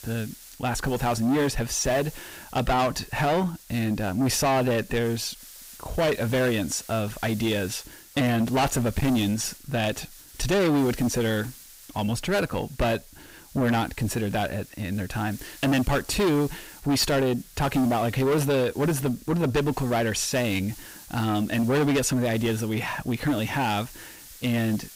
the last couple thousand years have said about hell and um, we saw that there's quite a variance of ideas and lots of opinions that today we would consider almost heretical but we're not considered that at, in their time and then part two we started talking about like hey what is the what is the what are the biblical writers saying um, and where do we get some of the ideas that we ha- we currently have and